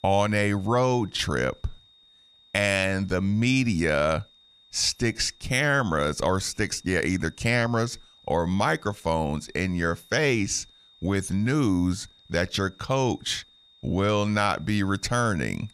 on a road trip and the media sticks cameras or sticks yeah either cameras or microphones in your face with news that your coach will not be returning